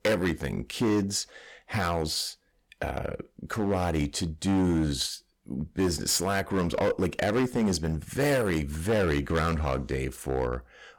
everything kids house uh karate to do's business slack rooms all like everything has been very very groundhog day for